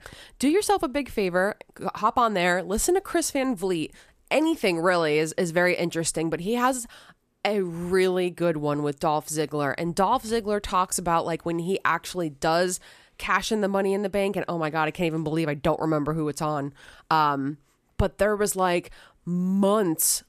Do yourself a big favor. Hop on there, listen to Chris Van Vliet. Anything really is is very interesting, but he has a really good one with Dolph Ziggler, and Dolph Ziggler talks about like when he actually does cash in the money in the bank, and oh my god, I can't even believe I don't remember who it's on. Um, but there was like months. of